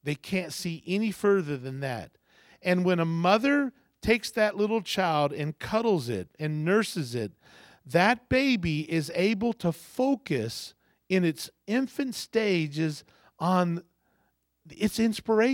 they can't see any further than that and when a mother takes that little child and cuddles it and nurses it that baby is able to focus in its infant stages on its